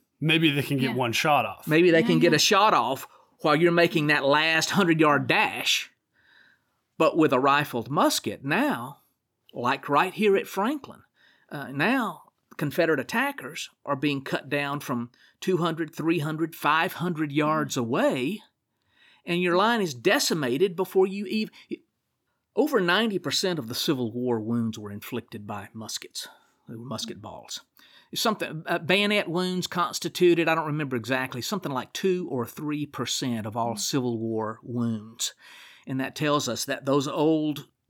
Maybe they can get yeah. one shot off. Maybe they yeah, can yeah. get a shot off while you're making that last 100 yard dash, but with a rifled musket. Now, like right here at Franklin, uh, now Confederate attackers are being cut down from 200, 300, 500 mm-hmm. yards away, and your line is decimated before you even. Over 90% of the Civil War wounds were inflicted by muskets were musket balls. Something, uh, bayonet wounds constituted, i don't remember exactly, something like two or three percent of all civil war wounds. and that tells us that those old